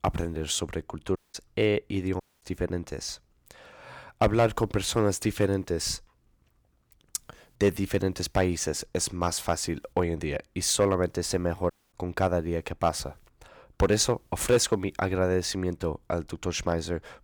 aprender sobre culturas e idiomas diferentes. Hablar con personas diferentes de diferentes países es más fácil hoy en día y solamente se mejora con cada día que pasa. Por eso ofrezco mi agradecimiento al Dr.